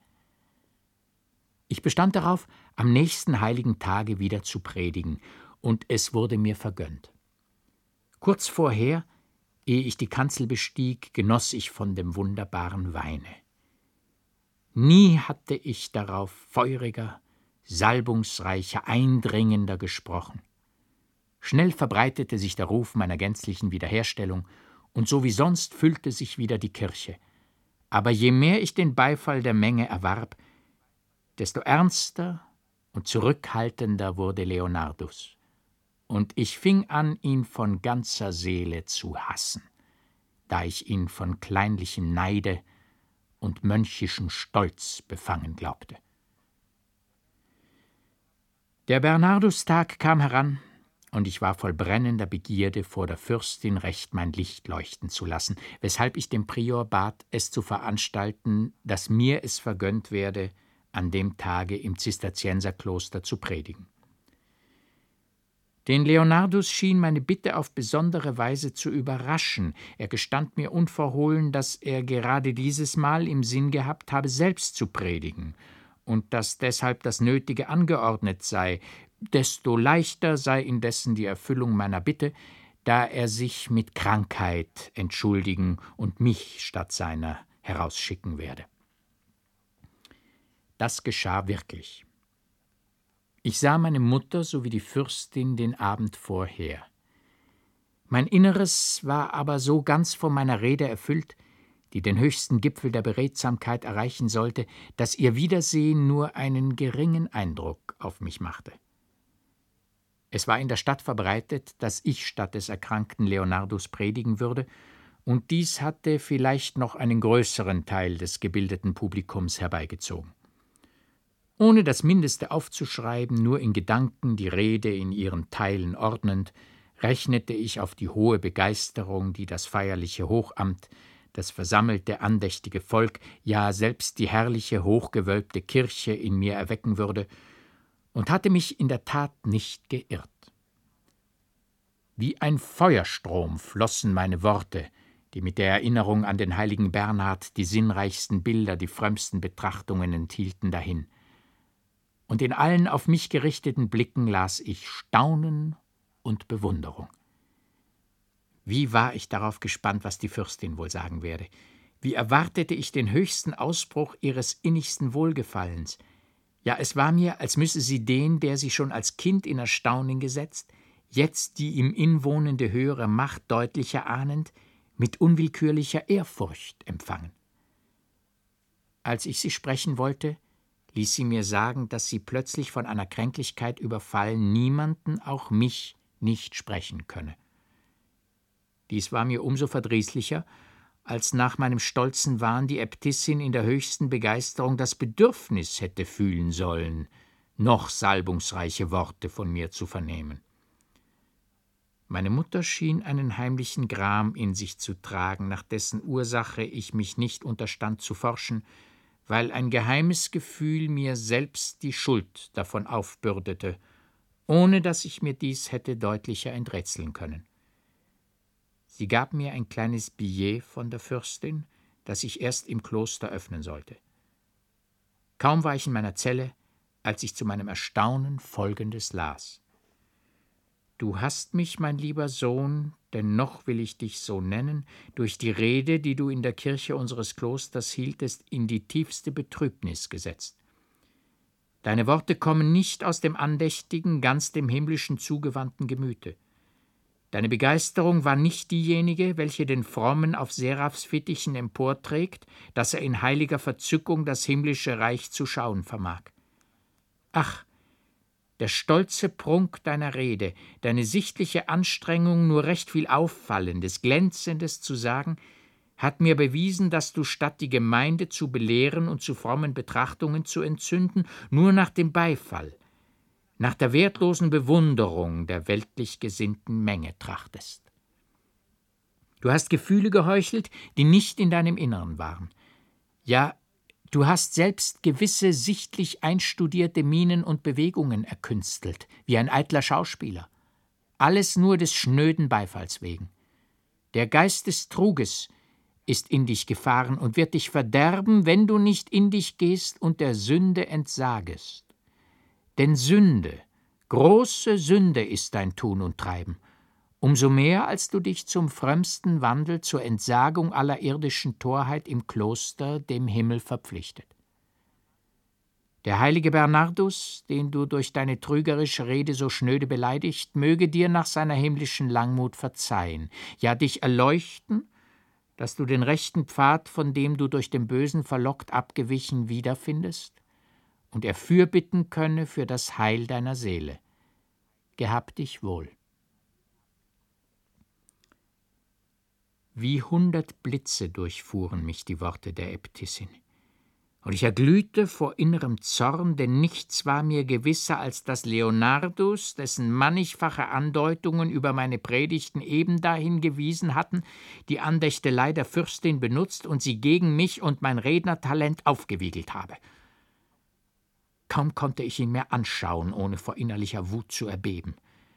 Ich bestand darauf, am nächsten heiligen Tage wieder zu predigen, und es wurde mir vergönnt. Kurz vorher, ehe ich die Kanzel bestieg, genoss ich von dem wunderbaren Weine. Nie hatte ich darauf feuriger, salbungsreicher, eindringender gesprochen. Schnell verbreitete sich der Ruf meiner gänzlichen Wiederherstellung, und so wie sonst füllte sich wieder die Kirche, aber je mehr ich den Beifall der Menge erwarb, desto ernster und zurückhaltender wurde Leonardus, und ich fing an, ihn von ganzer Seele zu hassen, da ich ihn von kleinlichem Neide und mönchischem Stolz befangen glaubte. Der Bernardustag kam heran, und ich war voll brennender Begierde, vor der Fürstin recht mein Licht leuchten zu lassen, weshalb ich dem Prior bat, es zu veranstalten, dass mir es vergönnt werde, an dem Tage im Zisterzienserkloster zu predigen. Den Leonardus schien meine Bitte auf besondere Weise zu überraschen. Er gestand mir unverhohlen, dass er gerade dieses Mal im Sinn gehabt habe, selbst zu predigen, und dass deshalb das Nötige angeordnet sei, Desto leichter sei indessen die Erfüllung meiner Bitte, da er sich mit Krankheit entschuldigen und mich statt seiner herausschicken werde. Das geschah wirklich. Ich sah meine Mutter sowie die Fürstin den Abend vorher. Mein Inneres war aber so ganz von meiner Rede erfüllt, die den höchsten Gipfel der Beredsamkeit erreichen sollte, dass ihr Wiedersehen nur einen geringen Eindruck auf mich machte. Es war in der Stadt verbreitet, dass ich statt des erkrankten Leonardus predigen würde, und dies hatte vielleicht noch einen größeren Teil des gebildeten Publikums herbeigezogen. Ohne das Mindeste aufzuschreiben, nur in Gedanken die Rede in ihren Teilen ordnend, rechnete ich auf die hohe Begeisterung, die das feierliche Hochamt, das versammelte andächtige Volk, ja selbst die herrliche hochgewölbte Kirche in mir erwecken würde, und hatte mich in der Tat nicht geirrt. Wie ein Feuerstrom flossen meine Worte, die mit der Erinnerung an den heiligen Bernhard die sinnreichsten Bilder, die frömmsten Betrachtungen enthielten, dahin, und in allen auf mich gerichteten Blicken las ich Staunen und Bewunderung. Wie war ich darauf gespannt, was die Fürstin wohl sagen werde. Wie erwartete ich den höchsten Ausbruch ihres innigsten Wohlgefallens, ja, es war mir, als müsse sie den, der sie schon als Kind in Erstaunen gesetzt, jetzt die ihm inwohnende höhere Macht deutlicher ahnend, mit unwillkürlicher Ehrfurcht empfangen. Als ich sie sprechen wollte, ließ sie mir sagen, dass sie plötzlich von einer Kränklichkeit überfallen, niemanden, auch mich, nicht sprechen könne. Dies war mir umso verdrießlicher als nach meinem stolzen Wahn die Äbtissin in der höchsten Begeisterung das Bedürfnis hätte fühlen sollen, noch salbungsreiche Worte von mir zu vernehmen. Meine Mutter schien einen heimlichen Gram in sich zu tragen, nach dessen Ursache ich mich nicht unterstand zu forschen, weil ein geheimes Gefühl mir selbst die Schuld davon aufbürdete, ohne dass ich mir dies hätte deutlicher enträtseln können. Sie gab mir ein kleines Billet von der Fürstin, das ich erst im Kloster öffnen sollte. Kaum war ich in meiner Zelle, als ich zu meinem Erstaunen folgendes las Du hast mich, mein lieber Sohn, denn noch will ich dich so nennen, durch die Rede, die du in der Kirche unseres Klosters hieltest, in die tiefste Betrübnis gesetzt. Deine Worte kommen nicht aus dem andächtigen, ganz dem Himmlischen zugewandten Gemüte, Deine Begeisterung war nicht diejenige, welche den Frommen auf Seraphs Fittichen emporträgt, dass er in heiliger Verzückung das himmlische Reich zu schauen vermag. Ach, der stolze Prunk deiner Rede, deine sichtliche Anstrengung, nur recht viel Auffallendes, Glänzendes zu sagen, hat mir bewiesen, dass du statt die Gemeinde zu belehren und zu frommen Betrachtungen zu entzünden, nur nach dem Beifall, nach der wertlosen Bewunderung der weltlich gesinnten Menge trachtest. Du hast Gefühle geheuchelt, die nicht in deinem Inneren waren. Ja, du hast selbst gewisse sichtlich einstudierte Minen und Bewegungen erkünstelt, wie ein eitler Schauspieler. Alles nur des schnöden Beifalls wegen. Der Geist des Truges ist in dich gefahren und wird dich verderben, wenn du nicht in dich gehst und der Sünde entsagest. Denn Sünde, große Sünde ist dein Tun und Treiben, um so mehr, als du dich zum frömmsten Wandel, zur Entsagung aller irdischen Torheit im Kloster dem Himmel verpflichtet. Der heilige Bernardus, den du durch deine trügerische Rede so schnöde beleidigt, möge dir nach seiner himmlischen Langmut verzeihen, ja dich erleuchten, dass du den rechten Pfad, von dem du durch den Bösen verlockt abgewichen, wiederfindest und er fürbitten könne für das Heil deiner Seele. gehab dich wohl. Wie hundert Blitze durchfuhren mich die Worte der Äbtissin, und ich erglühte vor innerem Zorn, denn nichts war mir gewisser, als dass Leonardus, dessen mannigfache Andeutungen über meine Predigten eben dahin gewiesen hatten, die Andächtelei der Fürstin benutzt und sie gegen mich und mein Rednertalent aufgewiegelt habe kaum konnte ich ihn mehr anschauen ohne vor innerlicher wut zu erbeben